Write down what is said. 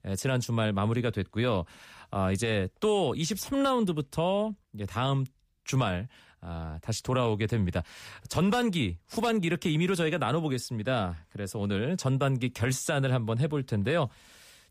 지난 주말 마무리가 됐고요 아 이제 또 (23라운드부터) 이제 다음 주말 아 다시 돌아오게 됩니다 전반기 후반기 이렇게 임의로 저희가 나눠보겠습니다 그래서 오늘 전반기 결산을 한번 해볼 텐데요